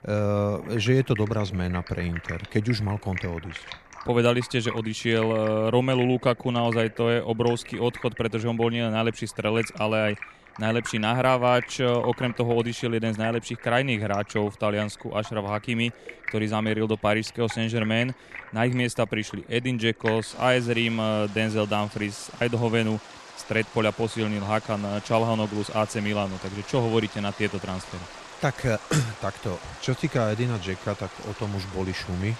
že je to dobrá zmena pre Inter, keď už mal Conte odísť. Povedali ste, že odišiel Romelu Lukaku, naozaj to je obrovský odchod, pretože on bol nie len najlepší strelec, ale aj najlepší nahrávač. Okrem toho odišiel jeden z najlepších krajných hráčov v Taliansku, Ashraf Hakimi, ktorý zamieril do parížskeho Saint-Germain. Na ich miesta prišli Edin Jekos AS Rimm, Denzel Dumfries, aj do Hovenu, stred poľa posilnil Hakan, Čalhanoglu z AC Milanu. Takže čo hovoríte na tieto transfery? Tak, takto. Čo týka Edina Džeka, tak o tom už boli šumy.